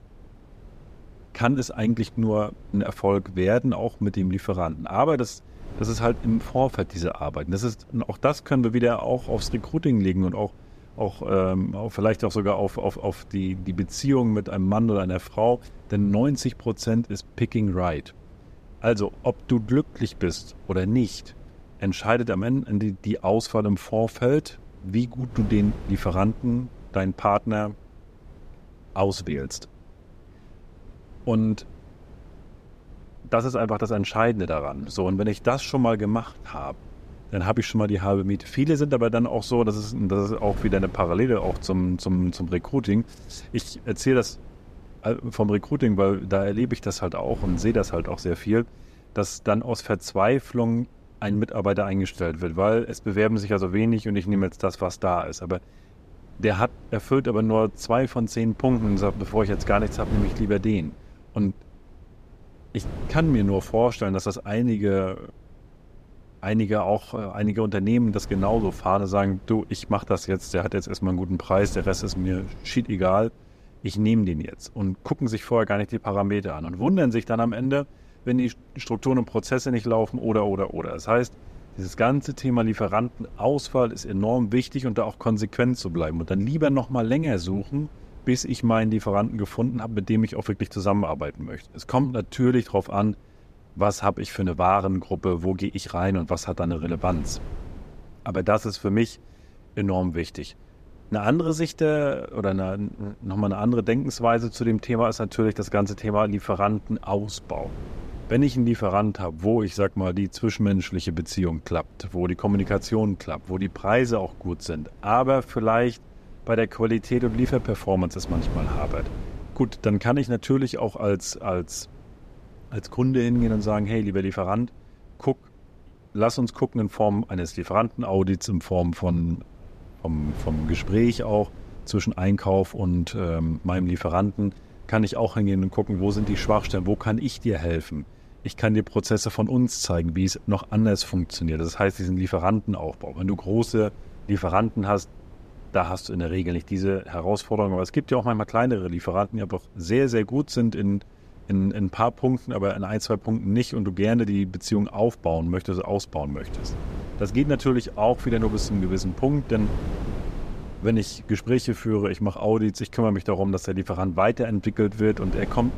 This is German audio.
kann es eigentlich nur ein Erfolg werden, auch mit dem Lieferanten. Aber das, das ist halt im Vorfeld diese Arbeit. Das ist und auch das können wir wieder auch aufs Recruiting legen und auch, auch, ähm, auch vielleicht auch sogar auf, auf, auf die, die Beziehung mit einem Mann oder einer Frau, denn 90 Prozent ist Picking Right. Also, ob du glücklich bist oder nicht, entscheidet am Ende die Auswahl im Vorfeld, wie gut du den Lieferanten, deinen Partner auswählst. Und das ist einfach das Entscheidende daran. So, und wenn ich das schon mal gemacht habe, dann habe ich schon mal die halbe mit. Viele sind aber dann auch so, das ist, das ist auch wieder eine Parallele auch zum zum zum Recruiting. Ich erzähle das vom Recruiting, weil da erlebe ich das halt auch und sehe das halt auch sehr viel, dass dann aus Verzweiflung ein Mitarbeiter eingestellt wird, weil es bewerben sich also wenig und ich nehme jetzt das, was da ist. Aber der hat, erfüllt aber nur zwei von zehn Punkten, bevor ich jetzt gar nichts habe, nämlich lieber den. Und ich kann mir nur vorstellen, dass das einige, einige auch, einige Unternehmen das genauso fahren sagen, du, ich mach das jetzt, der hat jetzt erstmal einen guten Preis, der Rest ist mir shit egal. Ich nehme den jetzt und gucken sich vorher gar nicht die Parameter an und wundern sich dann am Ende, wenn die Strukturen und Prozesse nicht laufen oder, oder, oder. Das heißt, dieses ganze Thema Lieferantenauswahl ist enorm wichtig und da auch konsequent zu bleiben und dann lieber nochmal länger suchen, bis ich meinen Lieferanten gefunden habe, mit dem ich auch wirklich zusammenarbeiten möchte. Es kommt natürlich darauf an, was habe ich für eine Warengruppe, wo gehe ich rein und was hat da eine Relevanz. Aber das ist für mich enorm wichtig. Eine andere Sicht der, oder eine, nochmal eine andere Denkensweise zu dem Thema ist natürlich das ganze Thema Lieferantenausbau. Wenn ich einen Lieferant habe, wo ich sag mal die zwischenmenschliche Beziehung klappt, wo die Kommunikation klappt, wo die Preise auch gut sind, aber vielleicht bei der Qualität und Lieferperformance es manchmal hapert, gut, dann kann ich natürlich auch als, als, als Kunde hingehen und sagen, hey, lieber Lieferant, guck, lass uns gucken in Form eines Lieferantenaudits, in Form von... Vom, vom Gespräch auch zwischen Einkauf und ähm, meinem Lieferanten kann ich auch hingehen und gucken, wo sind die Schwachstellen, wo kann ich dir helfen. Ich kann dir Prozesse von uns zeigen, wie es noch anders funktioniert. Das heißt, diesen Lieferantenaufbau. Wenn du große Lieferanten hast, da hast du in der Regel nicht diese Herausforderung, aber es gibt ja auch manchmal kleinere Lieferanten, die einfach sehr, sehr gut sind in, in, in ein paar Punkten, aber in ein, zwei Punkten nicht und du gerne die Beziehung aufbauen möchtest, ausbauen möchtest. Das geht natürlich auch wieder nur bis zum gewissen Punkt, denn wenn ich Gespräche führe, ich mache Audits, ich kümmere mich darum, dass der Lieferant weiterentwickelt wird und er kommt,